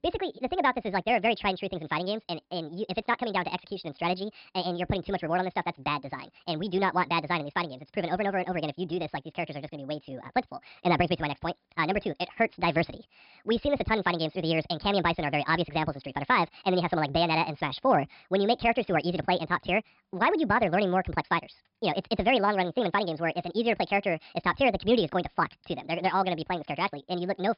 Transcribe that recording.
basically, the thing about this is like there are very tried and true things in fighting games. And, and you, if it's not coming down to execution and strategy, and, and you're putting too much reward on this stuff, that's bad design. And we do not want bad design in these fighting games. It's proven over and over and over again. If you do this, like these characters are just going to be way too uh, plentiful. And that brings me to my next point. Uh, number two, it hurts diversity we've seen this a ton in fighting games through the years and cammy and bison are very obvious examples in street fighter V and then you have someone like bayonetta and smash 4 when you make characters who are easy to play and top tier why would you bother learning more complex fighters you know it's, it's a very long running theme in fighting games where if an easier to play character is top tier the community is going to flock to them. They're they're all going to be playing this character actually, and you look no